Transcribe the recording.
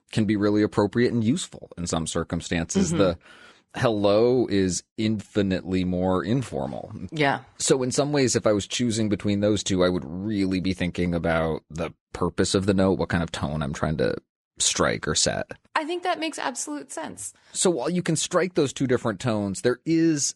can be really appropriate and useful in some circumstances mm-hmm. the Hello is infinitely more informal. Yeah. So, in some ways, if I was choosing between those two, I would really be thinking about the purpose of the note, what kind of tone I'm trying to strike or set. I think that makes absolute sense. So, while you can strike those two different tones, there is